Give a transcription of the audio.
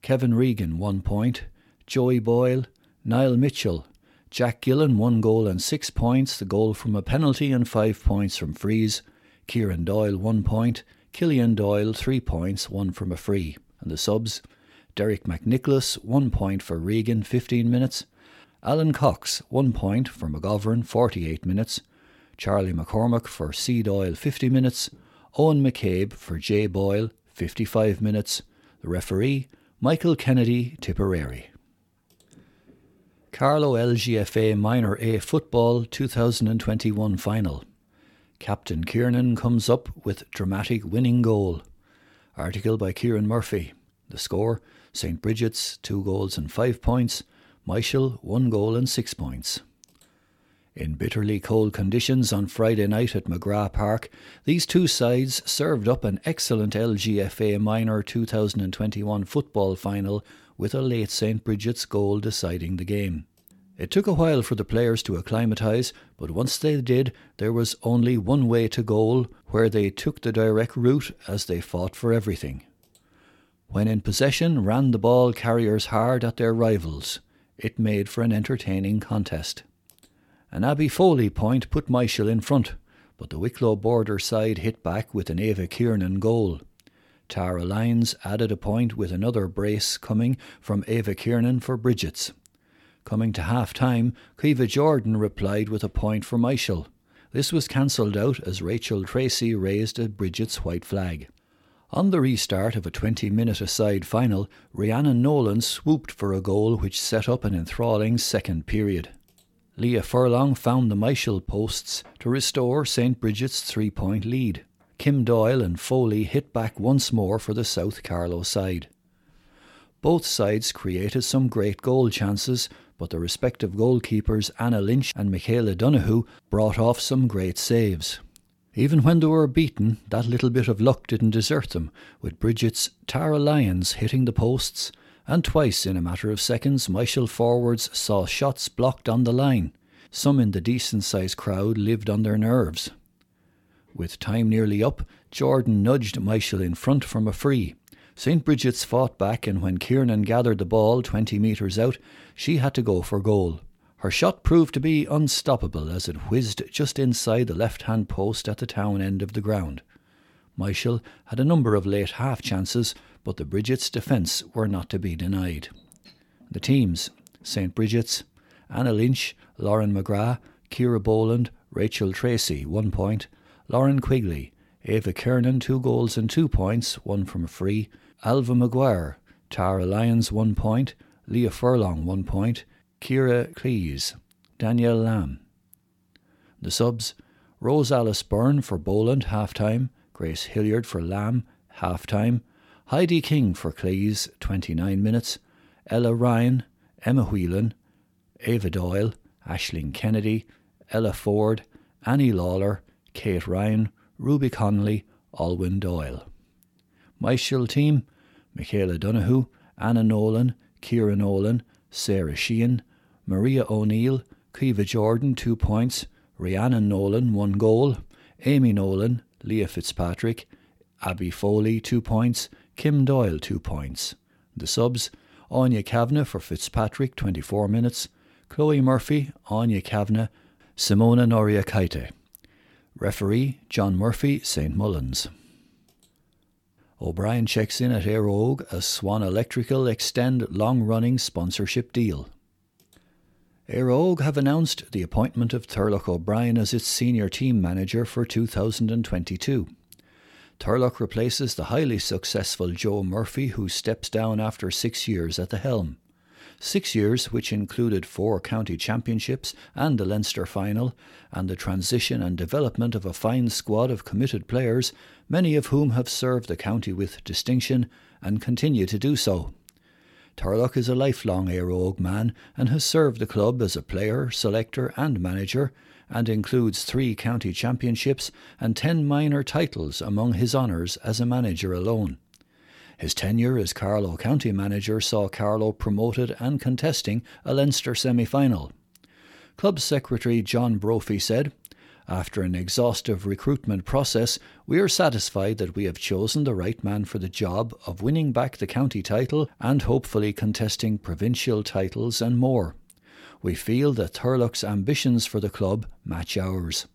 Kevin Regan, 1 point, Joey Boyle, Niall Mitchell, Jack Gillen, 1 goal and 6 points, the goal from a penalty and 5 points from freeze. Kieran Doyle, one point. Killian Doyle, three points, one from a free. And the subs Derek McNicholas, one point for Regan, 15 minutes. Alan Cox, one point for McGovern, 48 minutes. Charlie McCormack for C. Doyle, 50 minutes. Owen McCabe for J. Boyle, 55 minutes. The referee Michael Kennedy, Tipperary. Carlo LGFA Minor A Football 2021 Final. Captain Kiernan comes up with dramatic winning goal. Article by Kieran Murphy. The score St. Bridget's, two goals and five points. Michel, one goal and six points. In bitterly cold conditions on Friday night at McGrath Park, these two sides served up an excellent LGFA minor 2021 football final with a late St. Bridget's goal deciding the game. It took a while for the players to acclimatize, but once they did, there was only one way to goal where they took the direct route as they fought for everything. When in possession ran the ball carriers hard at their rivals. It made for an entertaining contest. An Abbey Foley point put Meischel in front, but the Wicklow border side hit back with an Ava Kiernan goal. Tara Lines added a point with another brace coming from Ava Kiernan for Bridget's. Coming to half time, Kiva Jordan replied with a point for Michel. This was cancelled out as Rachel Tracy raised a Bridget's white flag. On the restart of a 20 minute aside final, Rihanna Nolan swooped for a goal which set up an enthralling second period. Leah Furlong found the Michel posts to restore St. Bridget's three point lead. Kim Doyle and Foley hit back once more for the South Carlo side. Both sides created some great goal chances. But the respective goalkeepers Anna Lynch and Michaela Donahue brought off some great saves. Even when they were beaten, that little bit of luck didn't desert them, with Bridget's Tara Lions hitting the posts, and twice in a matter of seconds Michel Forwards saw shots blocked on the line. Some in the decent sized crowd lived on their nerves. With time nearly up, Jordan nudged Michel in front from a free. St. Bridget's fought back and when Kiernan gathered the ball 20 metres out, she had to go for goal. Her shot proved to be unstoppable as it whizzed just inside the left-hand post at the town end of the ground. Meischel had a number of late half chances, but the Bridget's defence were not to be denied. The teams, St. Bridget's, Anna Lynch, Lauren McGrath, Kira Boland, Rachel Tracy, 1 point, Lauren Quigley, Ava Kiernan, 2 goals and 2 points, 1 from a free, Alva Maguire, Tara Lyons, one point, Leah Furlong, one point, Kira Cleese, Danielle Lamb. The subs Rose Alice Byrne for Boland, half time, Grace Hilliard for Lamb, half time, Heidi King for Cleese, 29 minutes, Ella Ryan, Emma Whelan, Ava Doyle, Ashley Kennedy, Ella Ford, Annie Lawler, Kate Ryan, Ruby Connolly, Alwyn Doyle. My team, Michaela Donahue, Anna Nolan, Kieran Nolan, Sarah Sheehan, Maria O'Neill, Kiva Jordan, two points, Rhiannon Nolan, one goal, Amy Nolan, Leah Fitzpatrick, Abby Foley, two points, Kim Doyle, two points. The subs, Anya Kavanagh for Fitzpatrick, 24 minutes, Chloe Murphy, Anya Kavanagh, Simona Noria Referee, John Murphy, St. Mullins. O'Brien checks in at Aerog a Swan Electrical extend long running sponsorship deal. Aerog have announced the appointment of Turlock O'Brien as its senior team manager for 2022. Turlock replaces the highly successful Joe Murphy who steps down after 6 years at the helm. Six years, which included four county championships and the Leinster final, and the transition and development of a fine squad of committed players, many of whom have served the county with distinction and continue to do so. Tarlock is a lifelong aerog man and has served the club as a player, selector, and manager, and includes three county championships and ten minor titles among his honours as a manager alone. His tenure as Carlow County manager saw Carlow promoted and contesting a Leinster semi final. Club Secretary John Brophy said After an exhaustive recruitment process, we are satisfied that we have chosen the right man for the job of winning back the county title and hopefully contesting provincial titles and more. We feel that Thurlock's ambitions for the club match ours.